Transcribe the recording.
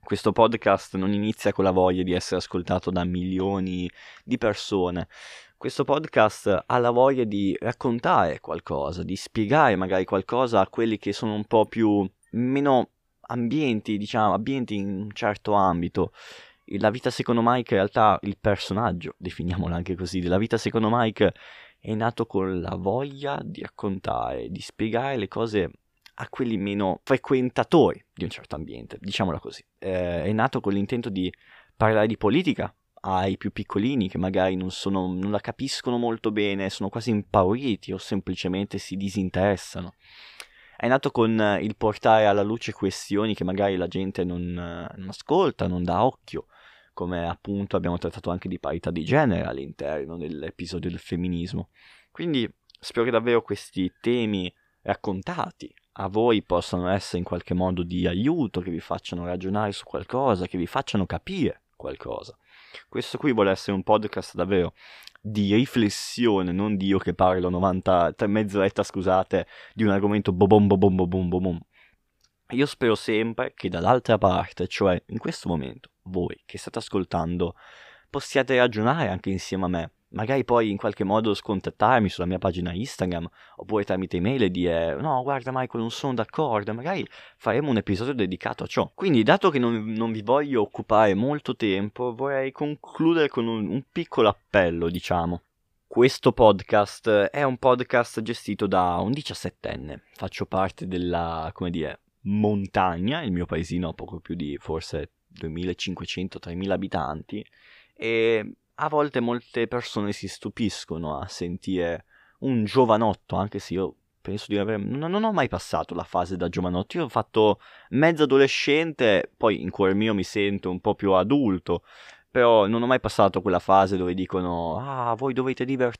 Questo podcast non inizia con la voglia di essere ascoltato da milioni di persone. Questo podcast ha la voglia di raccontare qualcosa, di spiegare magari qualcosa a quelli che sono un po' più meno ambienti, diciamo, ambienti in un certo ambito. La vita secondo Mike, in realtà il personaggio, definiamolo anche così, della vita secondo Mike è nato con la voglia di raccontare, di spiegare le cose a quelli meno frequentatori di un certo ambiente, diciamola così. Eh, è nato con l'intento di parlare di politica ai più piccolini, che magari non, sono, non la capiscono molto bene, sono quasi impauriti o semplicemente si disinteressano. È nato con il portare alla luce questioni che magari la gente non, non ascolta, non dà occhio, come appunto abbiamo trattato anche di parità di genere all'interno dell'episodio del femminismo. Quindi spero che davvero questi temi raccontati a voi possano essere in qualche modo di aiuto, che vi facciano ragionare su qualcosa, che vi facciano capire qualcosa. Questo qui vuole essere un podcast davvero di riflessione. Non di io che parlo 90 e mezz'oretta scusate, di un argomento boom boom boom boom, boom boom boom boom Io spero sempre che dall'altra parte, cioè in questo momento, voi che state ascoltando possiate ragionare anche insieme a me magari poi in qualche modo scontattarmi sulla mia pagina Instagram oppure tramite email e dire no guarda Michael non sono d'accordo magari faremo un episodio dedicato a ciò quindi dato che non, non vi voglio occupare molto tempo vorrei concludere con un, un piccolo appello diciamo questo podcast è un podcast gestito da un 17enne faccio parte della come dire, montagna, il mio paesino ha poco più di forse 2500-3000 abitanti e a volte molte persone si stupiscono a sentire un giovanotto, anche se io penso di aver... Non, non ho mai passato la fase da giovanotto, io ho fatto mezzo adolescente, poi in cuore mio mi sento un po' più adulto, però non ho mai passato quella fase dove dicono, ah, voi dovete